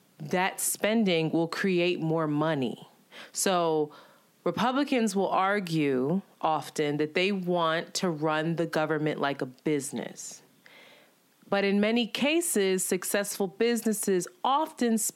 that spending will create more money. So Republicans will argue often that they want to run the government like a business. But in many cases, successful businesses often